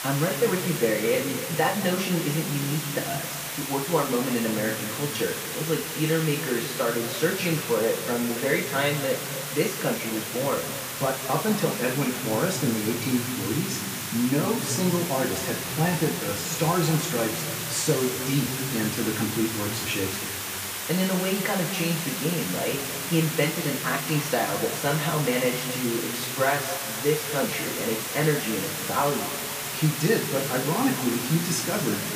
I'm right there with you, Barry. And that notion isn't unique to us to, or to our moment in American culture. It feels like theater makers started searching for it from the very time that this country was born. But up until Edwin Forrest in the 1840s, no single artist had planted the stars and stripes so deep into the complete works of Shakespeare. And in a way, he kind of changed the game, right? He invented an acting style that somehow managed to express this country and its energy and its values. He did, but ironically, he discovered